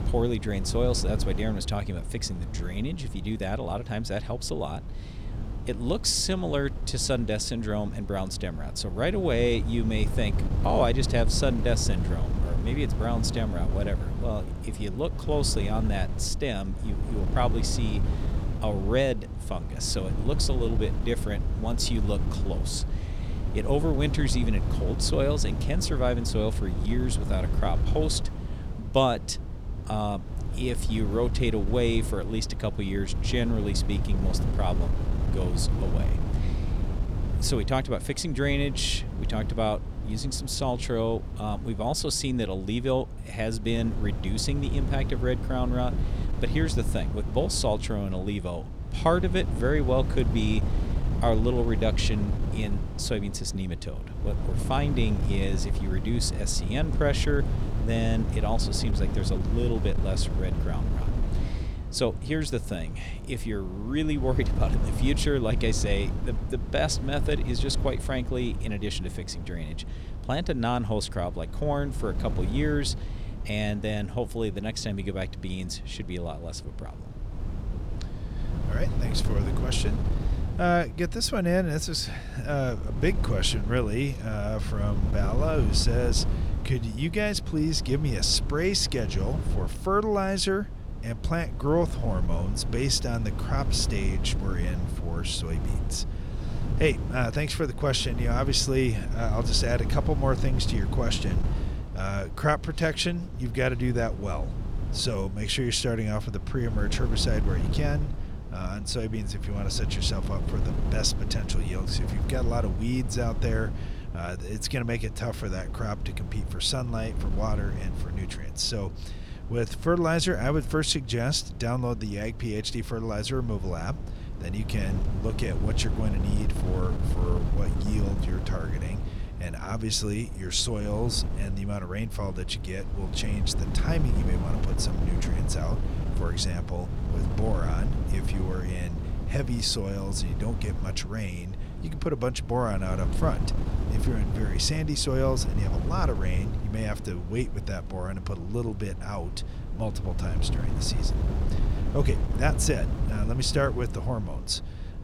poorly drained soil. So that's why Darren was talking about fixing the drainage. If you do that, a lot of times that helps a lot. It looks similar to sudden death syndrome and brown stem rot. So right away you may think, oh, I just have sudden death syndrome, or maybe it's brown stem rot, whatever. Well, if you look closely on that stem, you, you will probably see a red fungus. So it looks a little bit different once you look close. It overwinters even in cold soils and can survive in soil for years without a crop host, but uh, if you rotate away for at least a couple years, generally speaking, most of the problem goes away. So we talked about fixing drainage. We talked about using some saltro. Um, we've also seen that Alevo has been reducing the impact of red crown rot, but here's the thing. With both saltro and Alevo, part of it very well could be our little reduction in soybean cyst nematode what we're finding is if you reduce scn pressure then it also seems like there's a little bit less red crown rot so here's the thing if you're really worried about it in the future like i say the, the best method is just quite frankly in addition to fixing drainage plant a non-host crop like corn for a couple years and then hopefully the next time you go back to beans should be a lot less of a problem all right thanks for the question uh, get this one in. This is uh, a big question, really, uh, from Bala, who says, "Could you guys please give me a spray schedule for fertilizer and plant growth hormones based on the crop stage we're in for soybeans?" Hey, uh, thanks for the question. You know, obviously, uh, I'll just add a couple more things to your question. Uh, crop protection—you've got to do that well. So make sure you're starting off with a pre-emerge herbicide where you can. On uh, soybeans, if you want to set yourself up for the best potential yields, so if you've got a lot of weeds out there, uh, it's going to make it tough for that crop to compete for sunlight, for water, and for nutrients. So, with fertilizer, I would first suggest download the Ag PhD Fertilizer Removal app. Then you can look at what you're going to need for for what yield you're targeting, and obviously your soils and the amount of rainfall that you get will change the timing. You may want to put some nutrients out, for example. With boron. If you are in heavy soils and you don't get much rain, you can put a bunch of boron out up front. If you're in very sandy soils and you have a lot of rain, you may have to wait with that boron and put a little bit out multiple times during the season. Okay, that said, uh, let me start with the hormones.